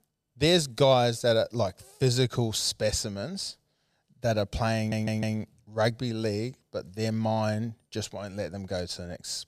there's guys that are like physical specimens that are playing. Rugby league, but their mind just won't let them go to the next